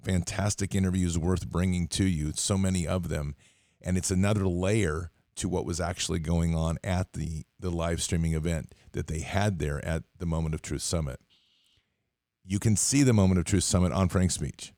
fantastic interviews worth bringing to you, so many of them. And it's another layer to what was actually going on at the, the live streaming event that they had there at the Moment of Truth Summit you can see the moment of truth summit on frank's speech